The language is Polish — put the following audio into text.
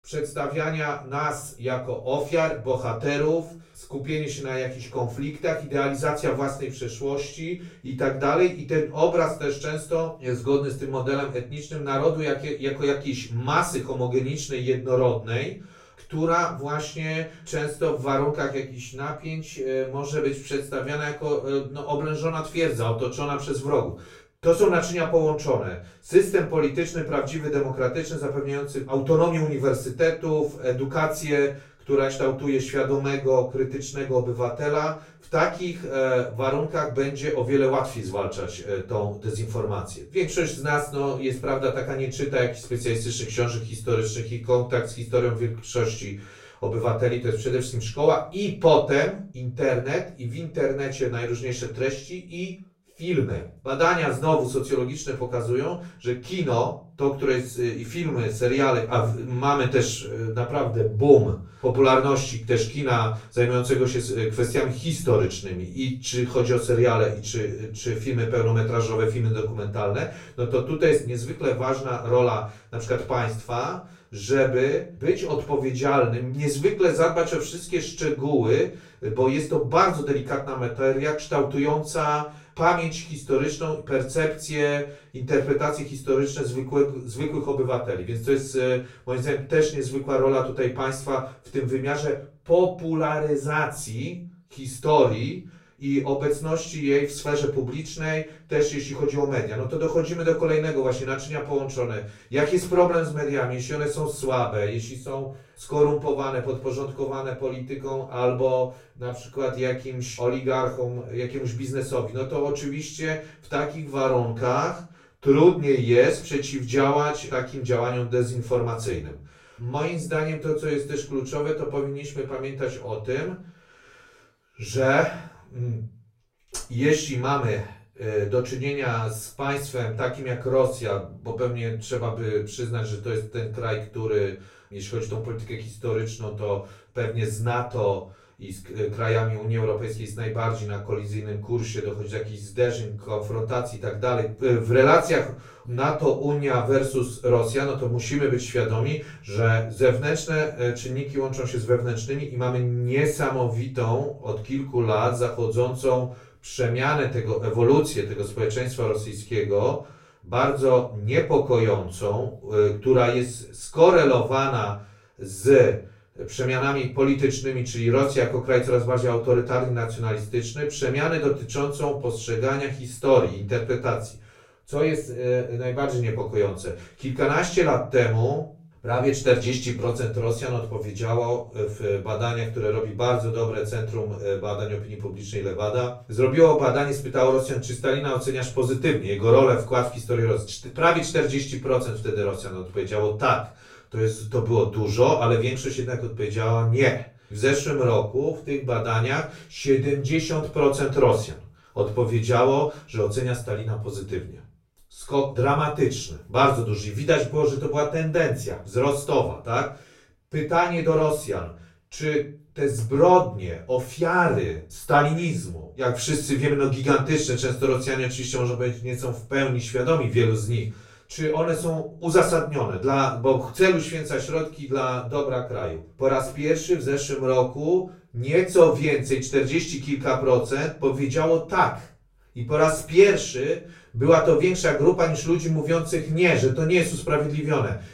Przedstawiania nas jako ofiar, bohaterów, skupienie się na jakichś konfliktach, idealizacja własnej przeszłości, i tak dalej. I ten obraz też często jest zgodny z tym modelem etnicznym narodu jak, jako jakiejś masy homogenicznej, jednorodnej, która właśnie często w warunkach jakichś napięć y, może być przedstawiana jako y, no, oblężona twierdza, otoczona przez wrogów. To są naczynia połączone. System polityczny, prawdziwy, demokratyczny, zapewniający autonomię uniwersytetów, edukację, która kształtuje świadomego, krytycznego obywatela. W takich e, warunkach będzie o wiele łatwiej zwalczać e, tą dezinformację. Większość z nas no, jest prawda taka, nieczyta, czyta jakichś specjalistycznych książek historycznych i kontakt z historią większości obywateli to jest przede wszystkim szkoła i potem internet i w internecie najróżniejsze treści i Filmy. Badania znowu socjologiczne pokazują, że kino to, Które jest i filmy, seriale, a mamy też naprawdę boom popularności, też kina zajmującego się kwestiami historycznymi, i czy chodzi o seriale, i czy, czy filmy pełnometrażowe, filmy dokumentalne. No to tutaj jest niezwykle ważna rola na przykład państwa, żeby być odpowiedzialnym, niezwykle zadbać o wszystkie szczegóły, bo jest to bardzo delikatna materia kształtująca pamięć historyczną i percepcję, interpretacje historyczne zwykłego. Zwykłych obywateli, więc to jest moim zdaniem też niezwykła rola tutaj państwa w tym wymiarze popularyzacji historii i obecności jej w sferze publicznej, też jeśli chodzi o media. No to dochodzimy do kolejnego, właśnie naczynia połączone. Jaki jest problem z mediami? Jeśli one są słabe, jeśli są skorumpowane, podporządkowane polityką albo na przykład jakimś oligarchom, jakiemuś biznesowi, no to oczywiście w takich warunkach. Trudniej jest przeciwdziałać takim działaniom dezinformacyjnym. Moim zdaniem, to co jest też kluczowe, to powinniśmy pamiętać o tym, że mm, jeśli mamy do czynienia z państwem takim jak Rosja, bo pewnie trzeba by przyznać, że to jest ten kraj, który, jeśli chodzi o tą politykę historyczną, to pewnie z NATO i z krajami Unii Europejskiej jest najbardziej na kolizyjnym kursie, dochodzi do jakichś zderzeń, konfrontacji i tak dalej. W relacjach NATO-Unia versus Rosja, no to musimy być świadomi, że zewnętrzne czynniki łączą się z wewnętrznymi i mamy niesamowitą od kilku lat zachodzącą. Przemianę tego, ewolucję, tego społeczeństwa rosyjskiego bardzo niepokojącą, która jest skorelowana z przemianami politycznymi, czyli Rosja jako kraj coraz bardziej autorytarny, nacjonalistyczny, przemiany dotyczącą postrzegania historii, interpretacji, co jest najbardziej niepokojące. Kilkanaście lat temu. Prawie 40% Rosjan odpowiedziało w badaniach, które robi bardzo dobre Centrum Badań Opinii Publicznej Lewada. Zrobiło badanie, spytało Rosjan, czy Stalina oceniasz pozytywnie jego rolę, wkład w historię Rosji. Czty, prawie 40% wtedy Rosjan odpowiedziało tak. To, jest, to było dużo, ale większość jednak odpowiedziała nie. W zeszłym roku w tych badaniach 70% Rosjan odpowiedziało, że ocenia Stalina pozytywnie. Skok dramatyczny, bardzo duży. Widać było, że to była tendencja wzrostowa, tak? Pytanie do Rosjan, czy te zbrodnie, ofiary stalinizmu, jak wszyscy wiemy, no gigantyczne, często Rosjanie, oczywiście można powiedzieć, nie są w pełni świadomi wielu z nich, czy one są uzasadnione, dla, bo celu święca środki dla dobra kraju. Po raz pierwszy w zeszłym roku nieco więcej 40 kilka procent powiedziało tak. I po raz pierwszy była to większa grupa niż ludzi mówiących nie, że to nie jest usprawiedliwione.